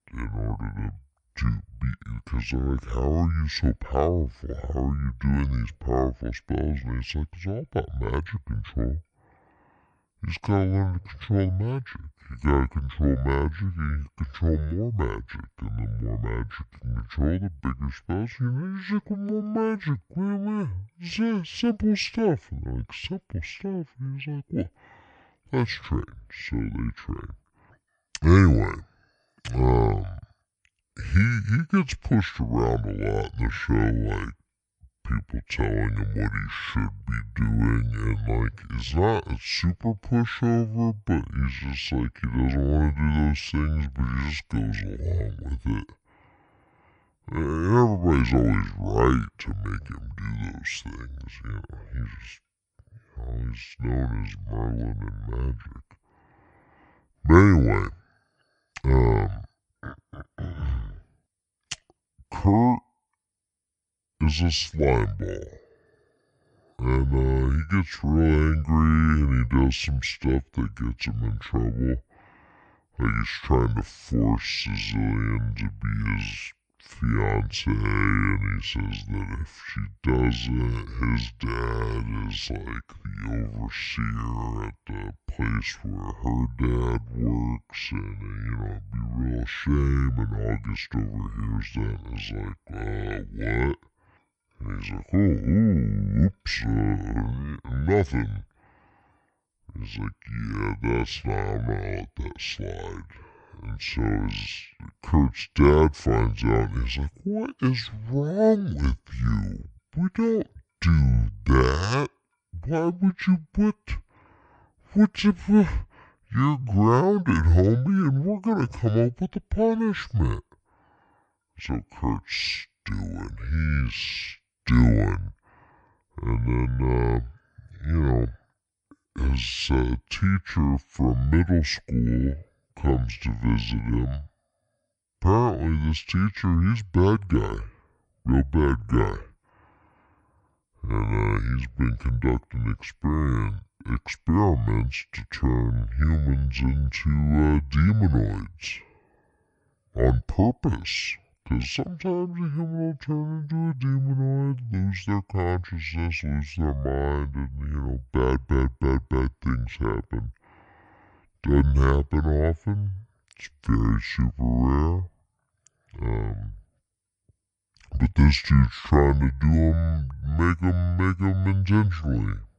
in order to do, because they're like, how are you so powerful? How are you doing these powerful spells? And he's like, it's all about magic control. You just got to learn to control the magic. You got to control magic and you control more magic. And the more magic you control, the bigger spells, you know, you just get more magic. Simple stuff. And they're like, simple stuff. And he's like, well, let's train. So they train. Anyway, um. He he gets pushed around a lot in the show, like people telling him what he should be doing and like it's not a super pushover, but he's just like he doesn't want to do those things, but he just goes along with it. And everybody's always right to make him do those things, you know. He just you know he's known as Merlin and Magic. But anyway, um Kurt is a slimeball. and uh he gets real angry and he does some stuff that gets him in trouble like he's trying to force cecilian to be his fiance, and he says that if she doesn't his dad is like the overseer at the place where her dad works and you know it'd be real shame and august overhears that and is like uh, what and he's like oh ooh, oops uh, nothing and he's like yeah that's not i'm not gonna let that slide and so his kurt's dad finds out and he's like what is wrong with you we don't do that why would you put, put, put you're grounded homie and we're gonna come up with a punishment so kurt's doing he's doing and then, uh, you know, his uh, teacher from middle school comes to visit him. Apparently, this teacher, he's bad guy, real bad guy. And uh, he's been conducting experience, experiments to turn humans into uh, demonoids on purpose. Because sometimes a human will turn into a demonoid, lose their consciousness, lose their mind, and, you know, bad, bad, bad, bad things happen. Doesn't happen often, it's very super rare. Um, but this dude's trying to do them, make them, make them intentionally.